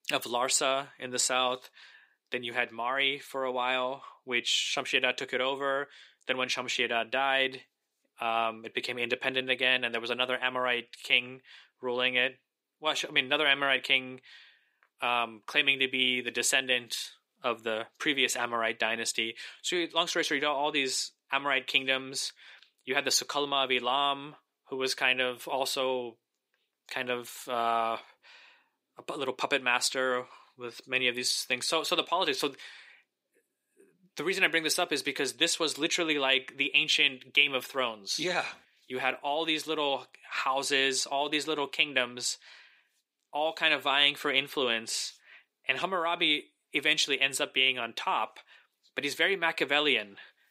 of Larsa in the south, then you had Mari for a while, which shamshi-adad took it over. Then, when Shamshida died, um, it became independent again, and there was another Amorite king ruling it. Well, I mean, another Amorite king, um, claiming to be the descendant of the previous Amorite dynasty. So, long story short, you know, all these. Amorite kingdoms, you had the Sukalma of Elam, who was kind of also kind of uh, a little puppet master with many of these things. So so the politics. So the reason I bring this up is because this was literally like the ancient Game of Thrones. Yeah. You had all these little houses, all these little kingdoms, all kind of vying for influence, and Hammurabi eventually ends up being on top, but he's very Machiavellian.